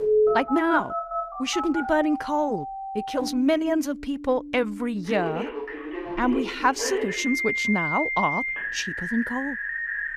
Like now, we shouldn't be burning coal. It kills millions of people every year. And we have solutions which now are cheaper than coal.